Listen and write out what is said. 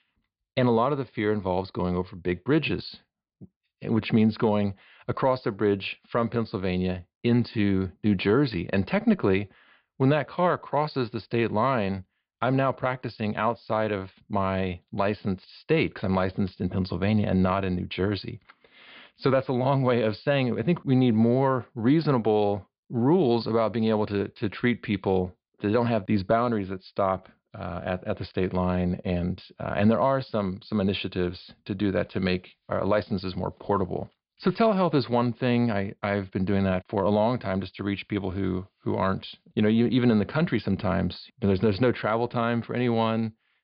And a lot of the fear involves going over big bridges, which means going across a bridge from Pennsylvania into New Jersey. And technically, when that car crosses the state line, I'm now practicing outside of my licensed state because I'm licensed in Pennsylvania and not in New Jersey. So that's a long way of saying I think we need more reasonable rules about being able to, to treat people that don't have these boundaries that stop uh, at, at the state line. And, uh, and there are some, some initiatives to do that to make our licenses more portable. So, telehealth is one thing. I, I've been doing that for a long time just to reach people who, who aren't, you know, you, even in the country sometimes. You know, there's, no, there's no travel time for anyone.